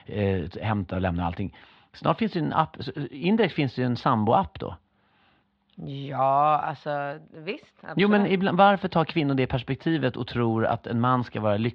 eh, hämta och lämna allting. Snart finns det en app, indirekt finns det en samboapp då. Ja, alltså visst. Absolut. Jo men ibland, Varför tar kvinnor det perspektivet och tror att en man ska vara